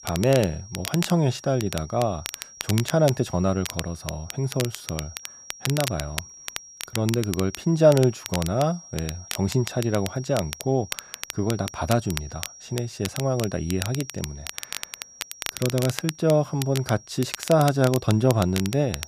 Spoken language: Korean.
밤에 뭐 환청에 시달리다가 종찬한테 전화를 걸어서 횡설수설했나 봐요. 그런데 그걸 핀잔을 주거나 네, 정신차리라고 하지 않고. 그걸 다받아줍니다신내 씨의 상황을 다 이해하기 때문에 그러다가 슬쩍 한번 같이 식사하자고 던져 봤는데